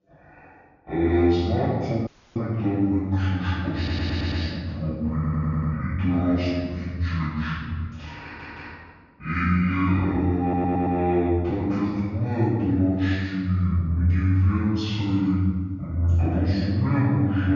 Znakomita większość osób lubi i dorosłych, i dzieci. I e, tak jak my, dorośli, mniej więcej rozumiemy, że